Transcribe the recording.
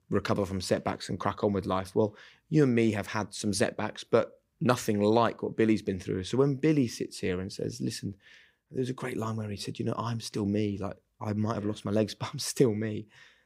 recover from setbacks and crack on with life. Well, you and me have had some setbacks, but nothing like what Billy's been through. So when Billy sits here and says, listen, there's a great line where he said, you know, I'm still me. Like I might have lost my legs, but I'm still me.